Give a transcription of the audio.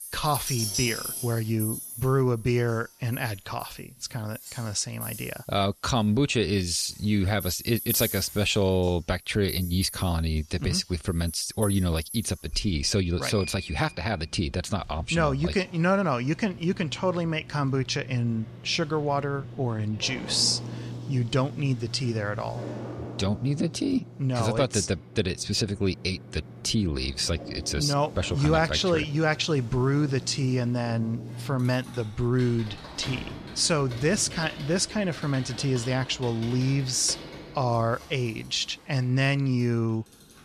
coffee beer, where you brew a beer and add coffee. It's kind of the, kind of the same idea. Uh, kombucha is you have a it's like a special bacteria and yeast colony that basically mm-hmm. ferments or you know like eats up the tea. So you right. so it's like you have to have the tea. That's not optional. No, you like, can no no no you can you can totally make kombucha in sugar water or in juice. You don't need the tea there at all. Don't need the tea? No. Because I thought that the, that it specifically ate the tea leaves, like it's a no, special you kind you of No. You actually bacteria. you actually brew the tea and then ferment the brewed tea. So this kind this kind of fermented tea is the actual leaves are aged and then you